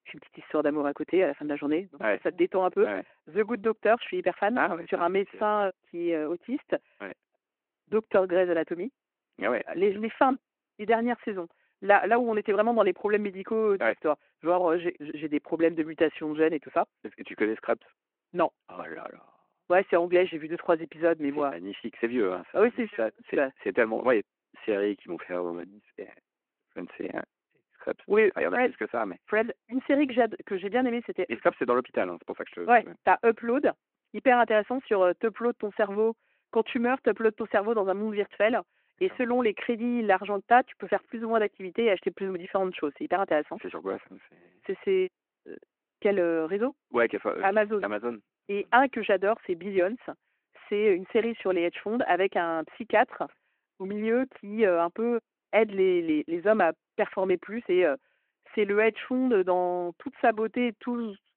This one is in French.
une petite histoire d'amour à côté à la fin de la journée Donc, ouais. ça te détend un peu ouais. The Good Doctor je suis hyper fan ah, c'est ouais, sur un médecin bien. qui est autiste ouais. docteur Grace Anatomy ah, ouais. les c'est... les fins, les dernières saisons là là où on était vraiment dans les problèmes médicaux genre, ouais. toi genre j'ai, j'ai des problèmes de mutation de gènes et tout ça que tu connais Scraps non oh là là ouais c'est anglais j'ai vu deux trois épisodes mais c'est moi magnifique c'est vieux hein, ça, oui c'est ça, c'est, bah... c'est tellement ouais y a des séries qui m'ont fait rire dans ma vie je ne sais hein. Scrapes. Oui, il enfin, y en a Fred, plus que ça. Mais... Fred, une série que j'ai, que j'ai bien aimée, c'était. Scrap, c'est dans l'hôpital, hein, c'est pour ça que je te. Ouais, Tu te... as Upload, hyper intéressant sur. te upload ton cerveau. Quand tu meurs, tu ton cerveau dans un monde virtuel. Exactement. Et selon les crédits, l'argent que tu as, tu peux faire plus ou moins d'activités et acheter plus ou moins différentes choses. C'est hyper intéressant. C'est sur quoi ça C'est. c'est, c'est... Quel euh, réseau Ouais, quelle, euh, Amazon. Amazon. Et un que j'adore, c'est Billions. C'est une série sur les hedge funds avec un psychiatre au milieu qui, euh, un peu aide les, les, les hommes à performer plus et euh, c'est le hedge fund dans toute sa beauté tout,